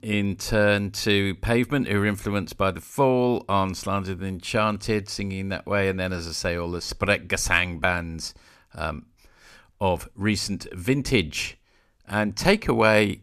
in turn to Pavement, who were influenced by The Fall on Slanted the Enchanted, singing that way, and then as I say, all the spret-gasang bands um, of recent vintage, and take away